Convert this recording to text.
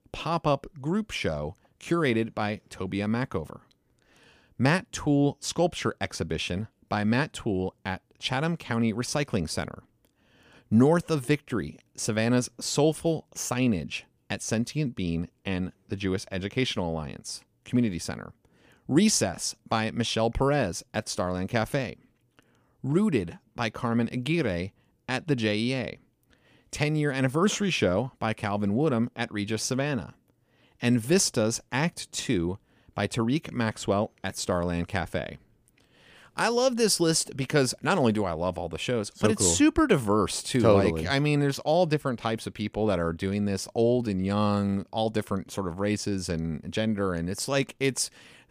Pop-Up Group Show curated by Tobia MacOver. Matt Toole Sculpture Exhibition by Matt Toole at Chatham County Recycling Center. North of Victory, Savannah's Soulful Signage. At Sentient Bean and the Jewish Educational Alliance Community Center. Recess by Michelle Perez at Starland Cafe. Rooted by Carmen Aguirre at the JEA. 10 year anniversary show by Calvin Woodham at Regis Savannah. And Vistas Act II by Tariq Maxwell at Starland Cafe i love this list because not only do i love all the shows so but it's cool. super diverse too totally. like i mean there's all different types of people that are doing this old and young all different sort of races and gender and it's like it's